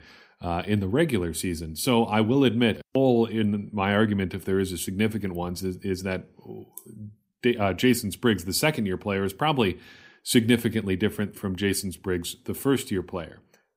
uh, in the regular season. So I will admit all in my argument, if there is a significant one, is, is that uh, Jason Spriggs, the second-year player, is probably significantly different from Jason Spriggs, the first-year player.